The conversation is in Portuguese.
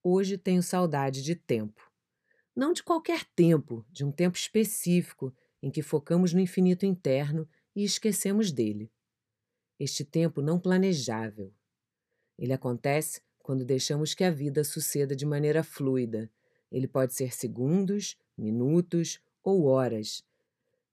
hoje tenho saudade de tempo. Não de qualquer tempo, de um tempo específico em que focamos no infinito interno e esquecemos dele. Este tempo não planejável. Ele acontece quando deixamos que a vida suceda de maneira fluida. Ele pode ser segundos, minutos ou horas.